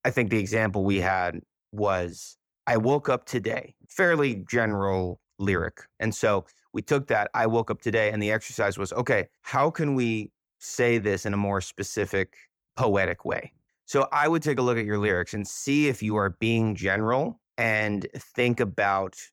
I think the example we had was, I woke up today, fairly general lyric. And so we took that, I woke up today, and the exercise was, okay, how can we say this in a more specific, poetic way? So I would take a look at your lyrics and see if you are being general and think about